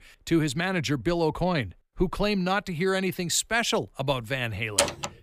to his manager, Bill O'Coyne, who claimed not to hear anything special about Van Halen.